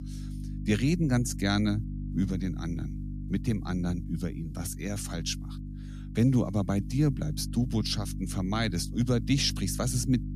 Wir reden ganz gerne über den anderen, mit dem anderen, über ihn, was er falsch macht. Wenn du aber bei dir bleibst, Du-Botschaften vermeidest, über dich sprichst, was es mit